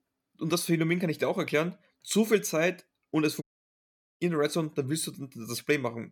Und das Phänomen kann ich dir auch erklären. Zu viel Zeit und es funktioniert in Red Zone, dann willst du das Play machen.